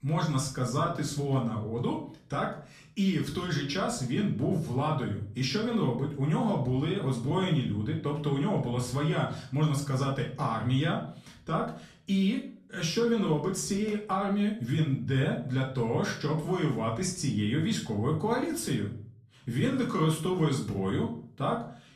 можна сказати, свого народу, так, і в той же час він був владою. І що він робить? У нього були озброєні люди, тобто у нього була своя, можна сказати, армія, так, і. Що він робить з цією армією? Він де для того, щоб воювати з цією військовою коаліцією. Він використовує зброю, так?